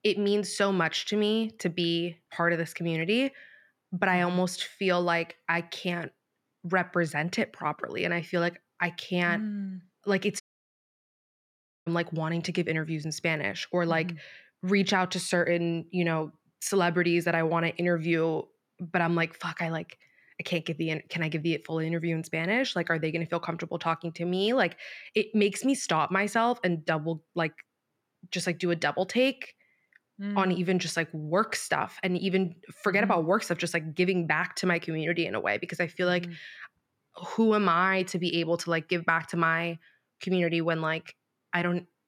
it means so much to me to be part of this community, but I almost feel like I can't represent it properly. And I feel like I can't, mm. like it stops. from like wanting to give interviews in Spanish or like mm. reach out to certain, you know, celebrities that I want to interview, but I'm like, fuck, I like, I can't give the can i give the full interview in spanish like are they gonna feel comfortable talking to me like it makes me stop myself and double like just like do a double take mm. on even just like work stuff and even forget mm. about work stuff just like giving back to my community in a way because i feel like mm. who am i to be able to like give back to my community when like i